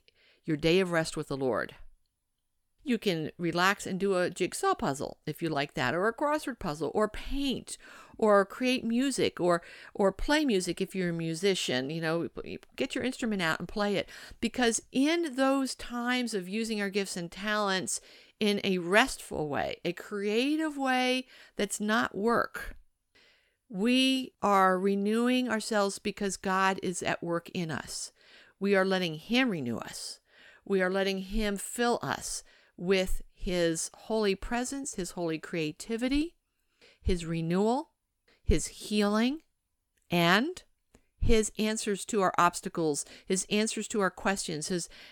your day of rest with the Lord you can relax and do a jigsaw puzzle if you like that or a crossword puzzle or paint or create music or, or play music if you're a musician you know get your instrument out and play it because in those times of using our gifts and talents in a restful way a creative way that's not work we are renewing ourselves because god is at work in us we are letting him renew us we are letting him fill us with his holy presence, his holy creativity, his renewal, his healing, and his answers to our obstacles, his answers to our questions, his